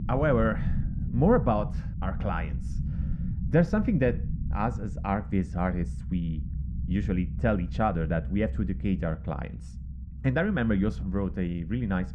However, more about our clients. There's something that us as artists artists, we usually tell each other that we have to educate our clients. And I remember you also wrote a really nice